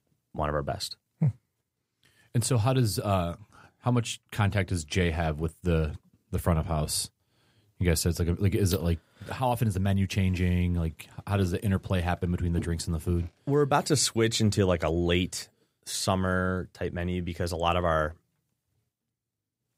one of our best hmm. and so how does uh, how much contact does jay have with the the front of house you guys it's like, a, like is it like how often is the menu changing like how does the interplay happen between the drinks and the food we're about to switch into like a late summer type menu because a lot of our